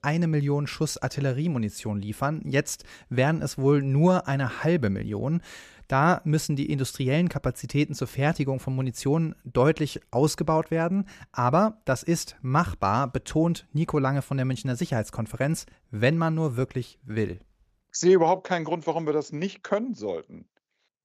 eine Million Schuss Artilleriemunition liefern. Jetzt wären es wohl nur eine halbe Million. Da müssen die industriellen Kapazitäten zur Fertigung von Munition deutlich ausgebaut werden. Aber das ist machbar, betont Nico Lange von der Münchner Sicherheitskonferenz, wenn man nur wirklich will. Ich sehe überhaupt keinen Grund, warum wir das nicht können sollten.